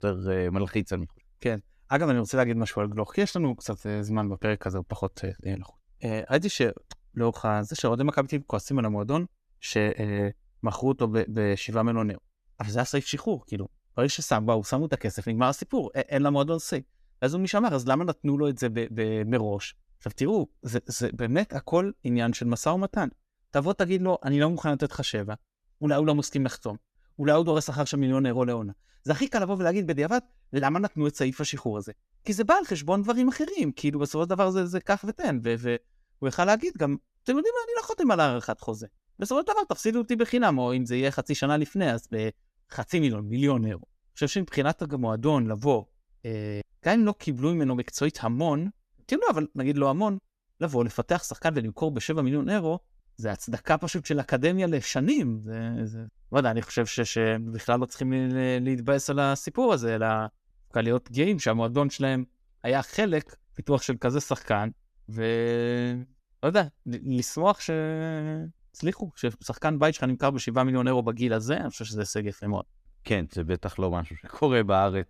מלחיץ. אני. כן. אגב, אני רוצה להגיד משהו על גלוך, כי יש לנו קצת זמן בפרק הזה, פחות נכון. ראיתי שלאורך זה שאודם הכבל כועסים על המועדון שמכרו אותו בשבעה מלונאו. אבל זה היה סעיף שחרור כאילו. הרי ששם, באו, שמו את הכסף נגמר הסיפור אין לה מועדו על אז הוא משאמר, אז למה נתנו לו את זה מראש. עכשיו תראו זה באמת הכל עניין של משא ומתן. תבוא תגיד לו אני לא מוכן לתת לך שבע. אולי הוא לא מוסכים לחתום. אולי הוא דורס שכר של מיליון אירו להונה. זה הכי קל לבוא ולהגיד בדיעבד, למה נתנו את סעיף השחרור הזה? כי זה בא על חשבון דברים אחרים, כאילו בסופו של דבר זה כך ותן, והוא יוכל להגיד גם, אתם יודעים מה, אני לא חותם על הארכת חוזה. בסופו של דבר תפסידו אותי בחינם, או אם זה יהיה חצי שנה לפני, אז בחצי מיליון, מיליון אירו. אני חושב שמבחינת המועדון, לבוא, גם אם לא קיבלו ממנו מקצועית המון, תראו, אבל נגיד לא המון, לבוא, לפתח שחקן ולמכור בשבע זה הצדקה פשוט של אקדמיה לשנים, זה... זה לא יודע, אני חושב שהם בכלל לא צריכים לי, לי, להתבאס על הסיפור הזה, אלא... כאלה להיות גאים שהמועדון שלהם היה חלק פיתוח של כזה שחקן, ו... לא יודע, לשמוח ש... הצליחו, ששחקן בית שלך נמכר ב-7 מיליון אירו בגיל הזה, אני חושב שזה הישג יפה מאוד. כן, זה בטח לא משהו שקורה